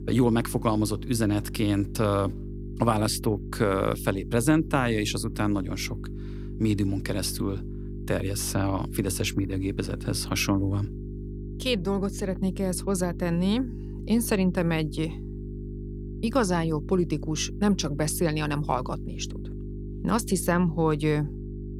jól megfogalmazott üzenetként a választók felé prezentálja, és azután nagyon sok médiumon keresztül terjessze a Fideszes médiagépezethez hasonlóan. Két dolgot szeretnék ehhez hozzátenni. Én szerintem egy igazán jó politikus nem csak beszélni, hanem hallgatni is tud. Én azt hiszem, hogy